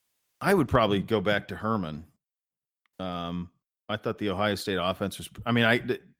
i would probably go back to herman um, i thought the ohio state offense was i mean i